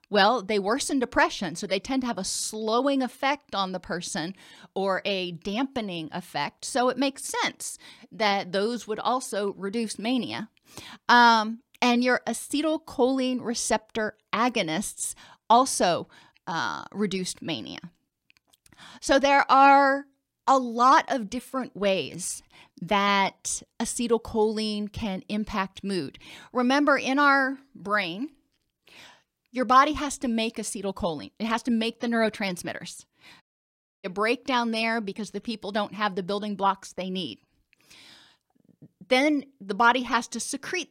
Well, they worsen depression, so they tend to have a slowing effect on the person or a dampening effect. So it makes sense that those would also reduce mania. Um, and your acetylcholine receptor agonists also uh, reduced mania. So there are a lot of different ways that acetylcholine can impact mood. Remember, in our brain, your body has to make acetylcholine. It has to make the neurotransmitters. a breakdown there because the people don't have the building blocks they need. Then the body has to secrete